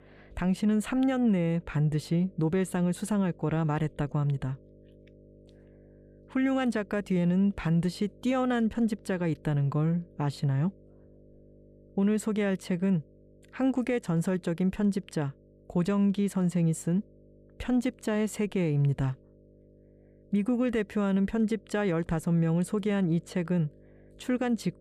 당신은 3년 내에 반드시 노벨상을 수상할 거라 말했다고 합니다. 훌륭한 작가 뒤에는 반드시 뛰어난 편집자가 있다는 걸 아시나요? 오늘 소개할 책은 한국의 전설적인 편집자 고정기 선생이 쓴 편집자의 세계입니다. 미국을 대표하는 편집자 15명을 소개한 이 책은 출간